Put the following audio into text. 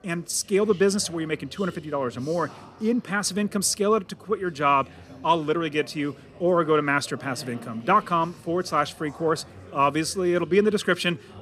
and scale the business to where you're making $250 or more in passive income, scale it up to quit your job. I'll literally get it to you or go to masterpassiveincome.com forward slash free course. Obviously, it'll be in the description,